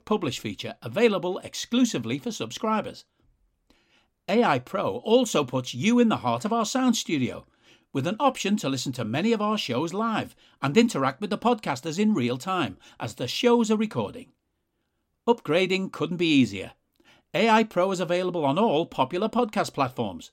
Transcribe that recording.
publish feature available exclusively for subscribers. AI Pro also puts you in the heart of our sound studio with an option to listen to many of our shows live and interact with the podcasters in real time as the shows are recording upgrading couldn't be easier ai pro is available on all popular podcast platforms